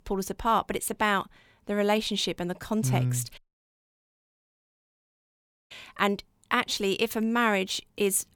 pulled us apart but it's about the relationship and the context mm-hmm. and actually, if a marriage is